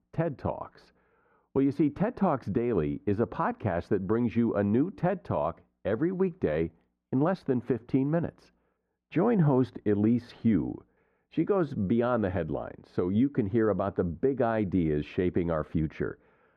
TED Talks. Well, you see, TED Talks Daily is a podcast that brings you a new TED Talk every weekday in less than 15 minutes. Join host Elise Hugh. She goes beyond the headlines so you can hear about the big ideas shaping our future.